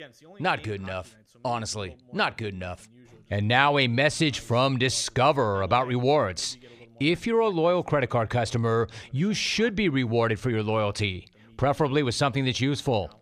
Not good enough. Honestly, not good enough. And now a message from Discover about rewards. If you're a loyal credit card customer, you should be rewarded for your loyalty, preferably with something that's useful,